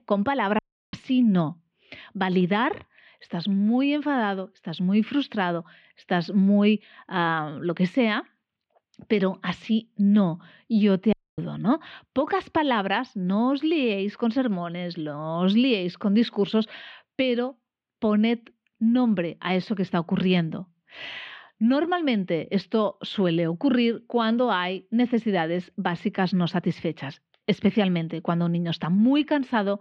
con palabras, así no. Validar, estás muy enfadado, estás muy frustrado, estás muy uh, lo que sea. Pero así no, yo te ayudo, ¿no? Pocas palabras, no os liéis con sermones, no os liéis con discursos, pero poned nombre a eso que está ocurriendo. Normalmente esto suele ocurrir cuando hay necesidades básicas no satisfechas, especialmente cuando un niño está muy cansado